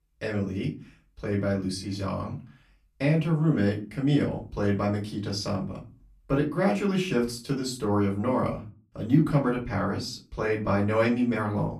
Emily, played by Lucy Zhang, and her roommate Camille, played by Makita Samba. But it gradually shifts to the story of Nora, a newcomer to Paris, played by Noémie Merlon,